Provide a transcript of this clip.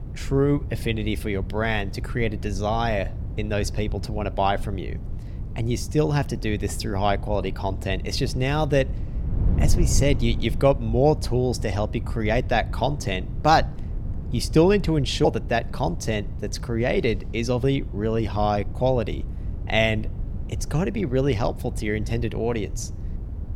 true affinity for your brand to create a desire in those people to want to buy from you and you still have to do this through high quality content it's just now that as we said you, you've got more tools to help you create that content but you still need to ensure that that content that's created is of a really high quality and it's got to be really helpful to your intended audience.